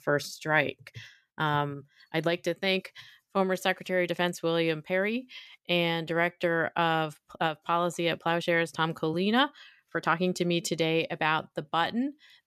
first strike. Um I'd like to thank former Secretary of Defense William Perry and Director of uh, Policy at Plowshares Tom Colina for talking to me today about the button,